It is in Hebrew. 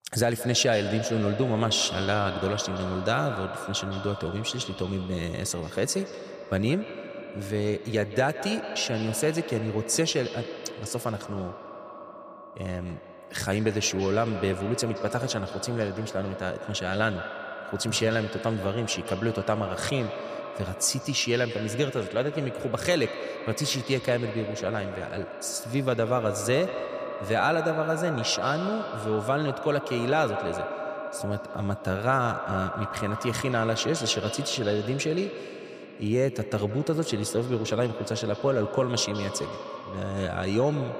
זה היה לפני שהילדים שלי נולדו, ממש, עלה גדולה שלי נולדה, ועוד לפני שנולדו התאומים שלי, שלי, תאומים בני 10 וחצי, בנים, וידעתי שאני עושה את זה כי אני רוצה שבסוף אנחנו חיים באיזשהו עולם באבולוציה מתפתחת, שאנחנו רוצים לילדים שלנו את מה שהיה לנו. אנחנו רוצים שיהיה להם את אותם דברים, שיקבלו את אותם ערכים, ורציתי שיהיה להם את המסגרת הזאת, לא יודעת אם ייקחו בה רציתי שהיא תהיה קיימת בירושלים. וסביב הדבר הזה, ועל הדבר הזה, נשענו והובלנו את כל הקהילה הזאת לזה. זאת אומרת, המטרה מבחינתי הכי נעלה שיש, זה שרציתי שלילדים שלי, יהיה את התרבות הזאת של להסתובב בירושלים בחולצה של הפועל על כל מה שהיא מייצגת. והיום...